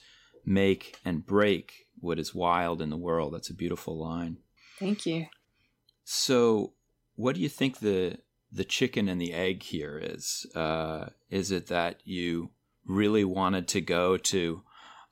Make and break what is wild in the world. That's a beautiful line. Thank you. So, what do you think the, the chicken and the egg here is? Uh, is it that you really wanted to go to,